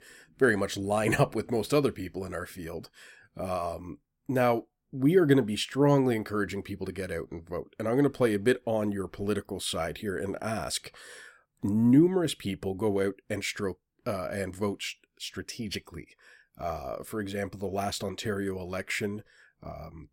very much line up with most other people in our field. Um, now, we are going to be strongly encouraging people to get out and vote. And I'm going to play a bit on your political side here and ask. Numerous people go out and, stroke, uh, and vote sh- strategically. Uh, for example, the last Ontario election, um,